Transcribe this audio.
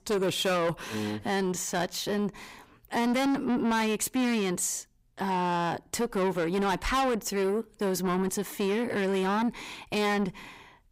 to the show mm. and such and and then my experience uh took over you know i powered through those moments of fear early on and